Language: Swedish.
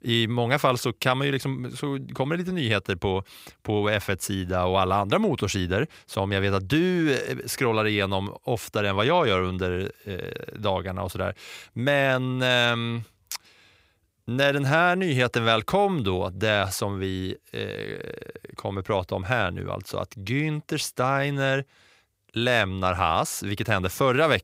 i många fall så, kan man ju liksom, så kommer det lite nyheter på, på F1 sida och alla andra motorsidor som jag vet att du scrollar igenom oftare än vad jag gör under eh, dagarna och sådär. Men, ehm, när den här nyheten väl kom då, det som vi eh, kommer prata om här nu, alltså att Günther Steiner lämnar Haas, vilket hände förra